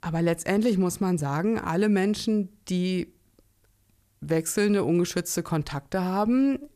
Aber letztendlich muss man sagen, alle Menschen, die wechselnde, ungeschützte Kontakte haben,